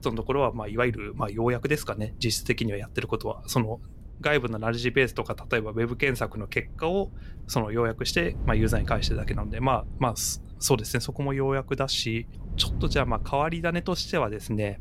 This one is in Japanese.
トのところは、いわゆるまあ要約ですかね、実質的にはやってることは。その外部のラルジーベースとか、例えばウェブ検索の結果を、その要約して、まあ、ユーザーに返してるだけなんで、まあ、まあ、そうですね、そこも要約だし、ちょっとじゃあ、まあ、変わり種としてはですね